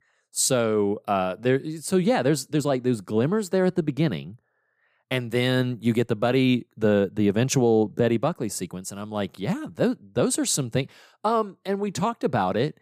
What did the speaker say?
So uh, there, so yeah, there's there's like those glimmers there at the beginning, and then you get the buddy the the eventual Betty Buckley sequence, and I'm like, yeah, th- those are some things. Um, and we talked about it